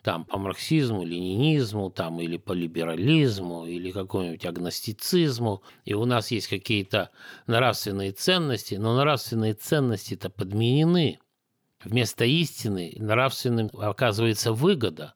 там по марксизму, ленинизму, там или по либерализму, или какому-нибудь агностицизму. И у нас есть какие-то нравственные ценности, но нравственные ценности-то подменены. Вместо истины нравственным оказывается выгода.